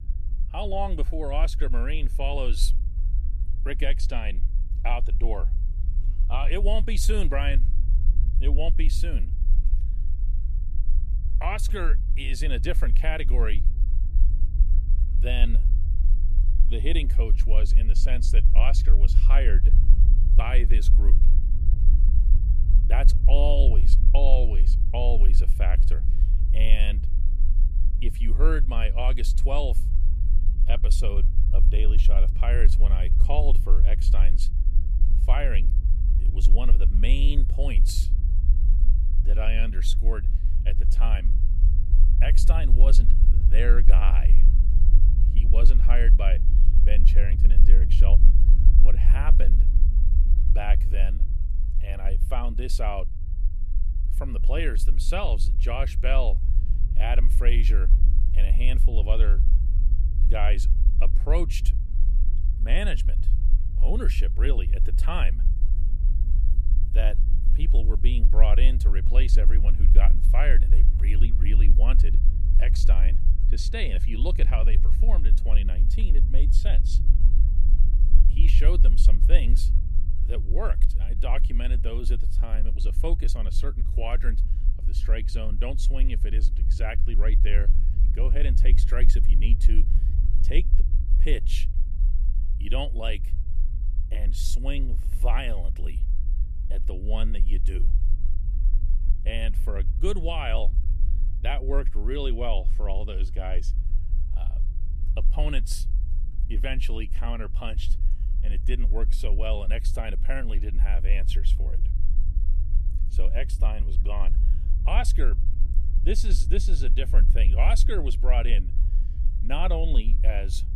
how long before oscar marine follows rick eckstein out the door? Uh, it won't be soon, brian. it won't be soon. oscar is in a different category than. The hitting coach was in the sense that Oscar was hired by this group. That's always, always, always a factor. And if you heard my August 12th episode of Daily Shot of Pirates, when I called for Eckstein's firing, it was one of the main points that I underscored at the time. Eckstein wasn't their guy. He wasn't hired by Ben Charrington and Derek Shelton. What happened back then, and I found this out from the players themselves Josh Bell, Adam Frazier, and a handful of other guys approached management, ownership really, at the time that people were being brought in to replace everyone who'd gotten fired, and they really, really wanted Eckstein. To stay. And if you look at how they performed in 2019, it made sense. He showed them some things that worked. I documented those at the time. It was a focus on a certain quadrant of the strike zone. Don't swing if it isn't exactly right there. Go ahead and take strikes if you need to. Take the pitch you don't like and swing violently at the one that you do. And for a good while, that worked really well for all those guys. Uh, opponents eventually counter punched, and it didn't work so well. And Eckstein apparently didn't have answers for it. So Eckstein was gone. Oscar, this is, this is a different thing. Oscar was brought in not only as